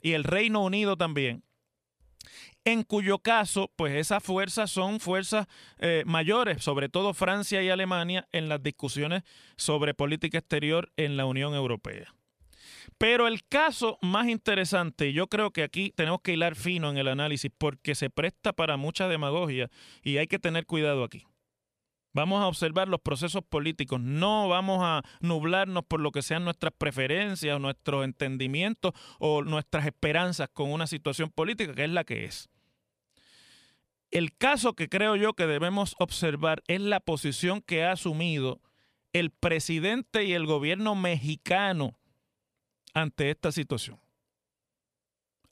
y el Reino Unido también. En cuyo caso, pues esas fuerzas son fuerzas eh, mayores, sobre todo Francia y Alemania, en las discusiones sobre política exterior en la Unión Europea. Pero el caso más interesante, yo creo que aquí tenemos que hilar fino en el análisis porque se presta para mucha demagogia y hay que tener cuidado aquí. Vamos a observar los procesos políticos, no vamos a nublarnos por lo que sean nuestras preferencias, nuestros entendimientos o nuestras esperanzas con una situación política que es la que es. El caso que creo yo que debemos observar es la posición que ha asumido el presidente y el gobierno mexicano ante esta situación.